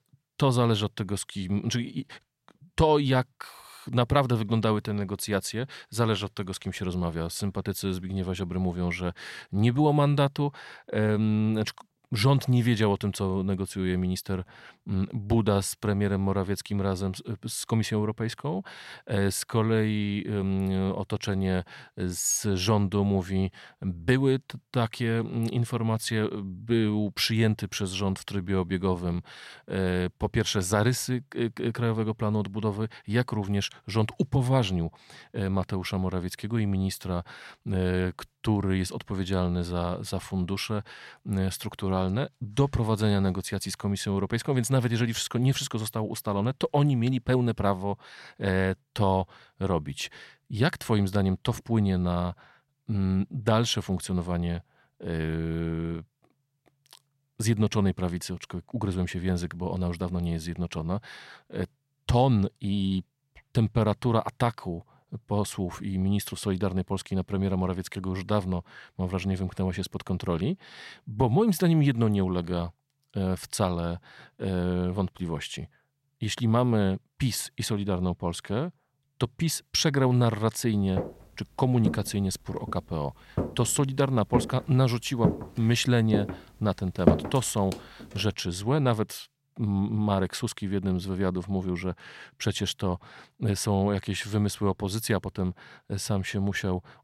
to zależy od tego, z kim. Czyli to, jak. Naprawdę wyglądały te negocjacje, zależy od tego, z kim się rozmawia. Sympatycy Zbigniewa Ziobry mówią, że nie było mandatu. Rząd nie wiedział o tym, co negocjuje minister Buda z premierem Morawieckim razem z Komisją Europejską. Z kolei otoczenie z rządu mówi, były takie informacje, był przyjęty przez rząd w trybie obiegowym po pierwsze zarysy Krajowego Planu Odbudowy, jak również rząd upoważnił Mateusza Morawieckiego i ministra który jest odpowiedzialny za, za fundusze strukturalne, do prowadzenia negocjacji z Komisją Europejską, więc nawet jeżeli wszystko, nie wszystko zostało ustalone, to oni mieli pełne prawo to robić. Jak Twoim zdaniem to wpłynie na dalsze funkcjonowanie Zjednoczonej Prawicy? Oczkolwiek ugryzłem się w język, bo ona już dawno nie jest zjednoczona. Ton i temperatura ataku, Posłów i ministrów Solidarnej Polski, na premiera Morawieckiego, już dawno mam wrażenie wymknęło się spod kontroli, bo moim zdaniem jedno nie ulega wcale wątpliwości. Jeśli mamy PiS i Solidarną Polskę, to PiS przegrał narracyjnie czy komunikacyjnie spór o KPO. To Solidarna Polska narzuciła myślenie na ten temat. To są rzeczy złe, nawet. Marek Suski w jednym z wywiadów mówił, że przecież to są jakieś wymysły opozycji, a potem sam się musiał